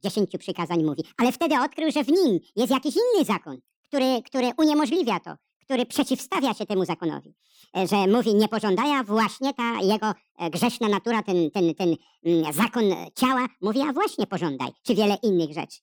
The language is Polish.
dziesięciu przykazań mówi. Ale wtedy odkrył, że w nim jest jakiś inny zakon, który, który uniemożliwia to, który przeciwstawia się temu zakonowi, że mówi nie pożądaj, a właśnie ta jego grzeszna natura, ten, ten, ten zakon ciała mówi, a właśnie pożądaj, czy wiele innych rzeczy.